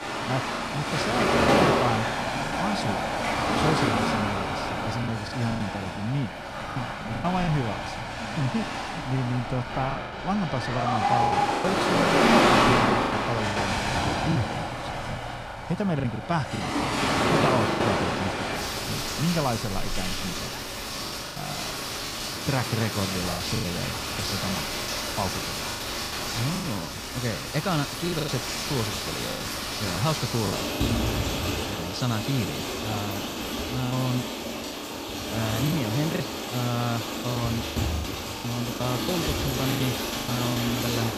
mutta sä et kuitenkaan asu sosiaalisessa mediassa esimerkiksi ihan niin paljon kuin minä, mikä on vain hyvä asia, mm. niin, niin tota, langan päässä varmaan paljon koutseja ja, ja, ja tota, tavallisia ihmisiä, jotka ei tiedä yhtään kuka sä oot. niin heitä meillä niin pähkinän kuoressa. Kuka oot, mitä teet, mistä tuut ja niin edespäin. Minkälaisella ikään kuin äh, track recordilla ja CVllä tässä tänään paukutellaan? Joo, okei. Okay. kiitokset suosittelijoille. Joo, hauska kuulla, että, että jotenkin sanaa kiiri. Äh, Mä oon, nimi on Henri, Olen on, on tota koulutukseltani, mä oon tällä